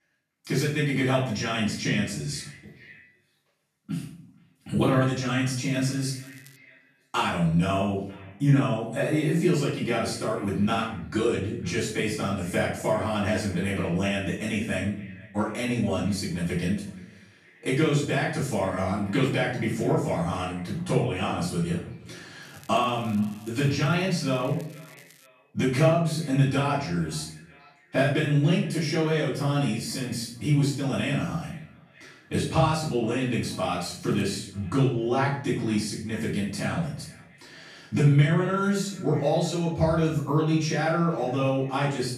because they think it could help the Giants' chances. What are the Giants' chances? I don't know. You know, it feels like you got to start with not good, just based on the fact Farhan hasn't been able to land anything or anyone significant. It goes back to Farhan. Goes back to before Farhan. To totally honest with you, Um the Giants though. The Cubs and the Dodgers have been linked to Shohei Otani since he was still in Anaheim as possible landing spots for this galactically significant talent. The Mariners were also a part of early chatter, although I just,